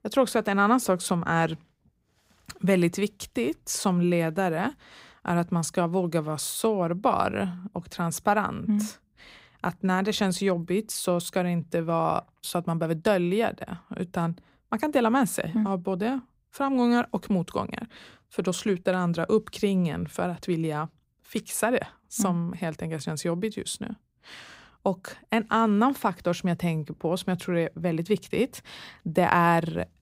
Jag tror också att en annan sak som är väldigt viktigt som ledare är att man ska våga vara sårbar och transparent. Mm. Att när det känns jobbigt så ska det inte vara så att man behöver dölja det. Utan man kan dela med sig mm. av både framgångar och motgångar. För då slutar andra upp kring en för att vilja fixa det som mm. helt enkelt känns jobbigt just nu. Och en annan faktor som jag tänker på, som jag tror är väldigt viktigt, det är